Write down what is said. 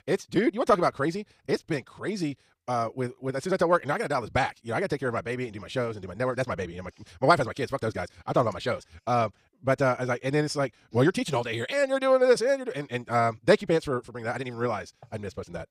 it's dude you want to talk about crazy it's been crazy uh with with as soon as i tell work and now i gotta dial this back you know i gotta take care of my baby and do my shows and do my network that's my baby and you know, my my wife has my kids fuck those guys i'm talking about my shows um but uh as i and then it's like well, you're teaching all day here, and you're doing this, and you're doing, and, and um, thank you, pants, for for bringing that. I didn't even realize I'd missed posting that